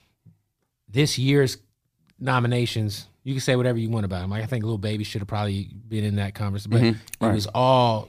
this year's nominations—you can say whatever you want about them. Like I think Lil Baby should have probably been in that conversation, but mm-hmm. right. it was all